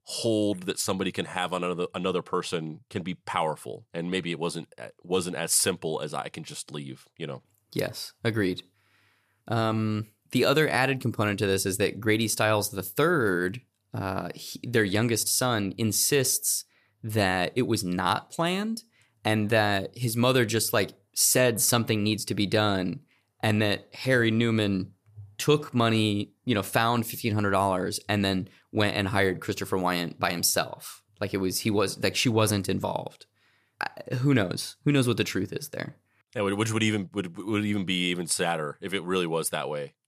hold that somebody can have on another, another person can be powerful. And maybe it wasn't wasn't as simple as I can just leave, you know. Yes, agreed. Um, the other added component to this is that Grady Styles the uh, their youngest son, insists that it was not planned and that his mother just like said something needs to be done and that Harry Newman. Took money, you know. Found fifteen hundred dollars, and then went and hired Christopher Wyant by himself. Like it was, he was like she wasn't involved. Who knows? Who knows what the truth is there? And yeah, which would even would would even be even sadder if it really was that way.